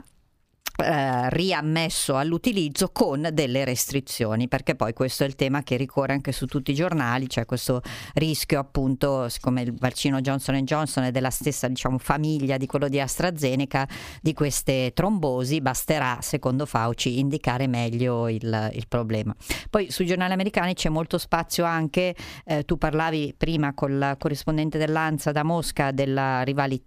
Eh, riammesso all'utilizzo con delle restrizioni perché poi questo è il tema che ricorre anche su tutti i giornali c'è cioè questo rischio appunto siccome il vaccino Johnson Johnson è della stessa diciamo, famiglia di quello di AstraZeneca di queste trombosi basterà secondo Fauci indicare meglio il, il problema poi sui giornali americani c'è molto spazio anche eh, tu parlavi prima con il corrispondente dell'ANSA da Mosca della